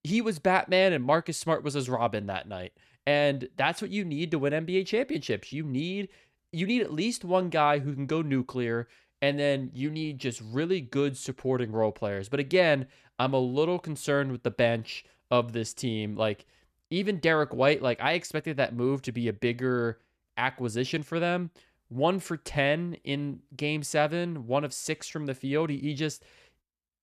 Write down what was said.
he was batman and marcus smart was his robin that night and that's what you need to win nba championships you need you need at least one guy who can go nuclear and then you need just really good supporting role players but again i'm a little concerned with the bench of this team like even derek white like i expected that move to be a bigger acquisition for them one for ten in game seven one of six from the field he, he just